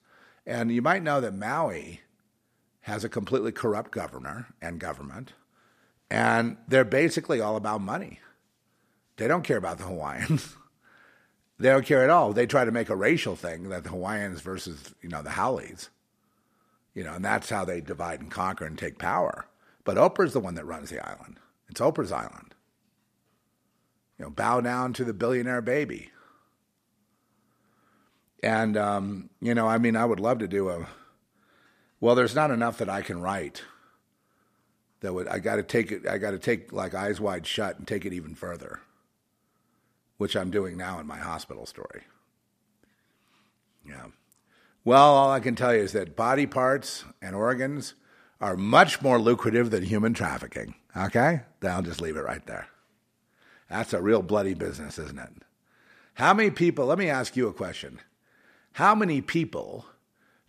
And you might know that Maui has a completely corrupt governor and government, and they're basically all about money. They don't care about the Hawaiians. they don't care at all. They try to make a racial thing that the Hawaiians versus you know the Howleys, you know, and that's how they divide and conquer and take power but oprah's the one that runs the island it's oprah's island you know bow down to the billionaire baby and um, you know i mean i would love to do a well there's not enough that i can write that would i got to take it i got to take like eyes wide shut and take it even further which i'm doing now in my hospital story yeah well all i can tell you is that body parts and organs are much more lucrative than human trafficking, okay? Then I'll just leave it right there. That's a real bloody business, isn't it? How many people, let me ask you a question. How many people